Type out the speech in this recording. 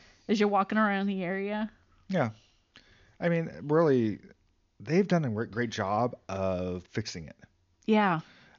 As you're walking around the area. Yeah. I mean, really, they've done a great job of fixing it. Yeah.